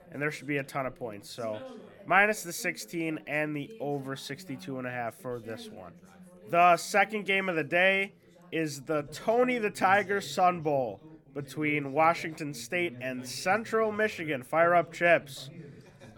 and there should be a ton of points so minus the 16 and the over 62 and a half for this one the second game of the day is the tony the tiger sun bowl between washington state and central michigan fire up chips